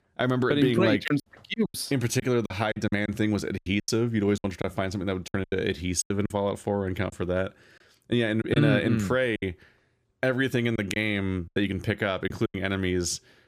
I remember in it being play, like, cubes. In particular, the high demand thing was adhesive. You'd always want to try to find something that would turn into adhesive in Fallout Four and count for that yeah in in mm-hmm. uh, in prey everything in the game that you can pick up including enemies